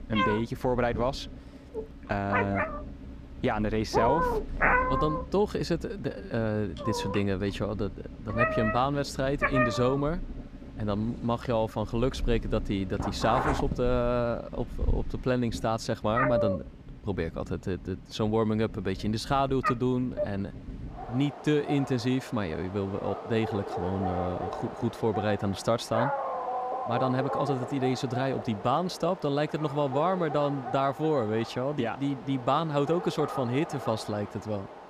een beetje voorbereid was. Uh, ja aan de race zelf. Want dan toch is het de, uh, dit soort dingen, weet je wel, de, de, dan heb je een baanwedstrijd in de zomer. En dan mag je al van geluk spreken dat hij die, dat die s'avonds op de, op, op de planning staat, zeg maar. Maar dan probeer ik altijd de, de, zo'n warming-up een beetje in de schaduw te doen. En niet te intensief. Maar ja, je wil wel degelijk gewoon uh, go, goed voorbereid aan de start staan. Maar dan heb ik altijd het idee, zodra je op die baan stapt, dan lijkt het nog wel warmer dan daarvoor, weet je wel? Die, ja. die, die baan houdt ook een soort van hitte vast, lijkt het wel.